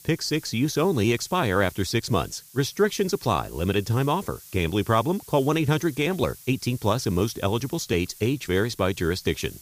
Pick 6 use only, expire after six months. Restrictions apply. Limited time offer. Gambling problem? Call 1-800-GAMBLER. eighteen. 18- Plus, in most eligible states, age varies by jurisdiction.